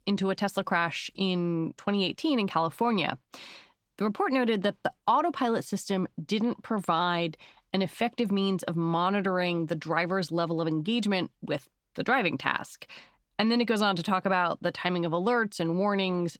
into a Tesla crash in 2018 in California. The report noted that the autopilot system didn't provide an effective means of monitoring the driver's level of engagement with the driving task. And then it goes on to talk about the timing of alerts and warnings,